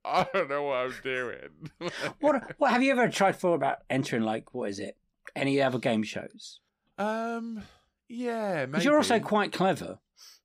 "I don't know what I'm doing." what? What? Have you ever tried for about entering like what is it? Any other game shows? Um, yeah, maybe. Because you're also quite clever.